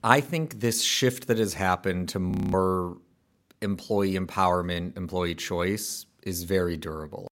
I think this shift that has happened to more employee empowerment, employee choice, is very durable.